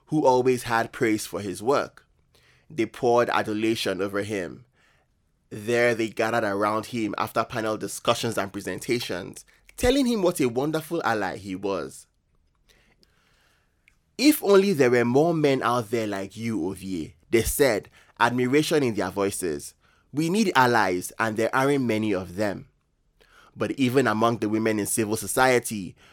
who always had praise for his work. They poured adulation over him. There they gathered around him after panel discussions and presentations, telling him what a wonderful ally he was. If only there were more men out there like you, Ovier, they said, admiration in their voices. We need allies, and there aren't many of them. But even among the women in civil society,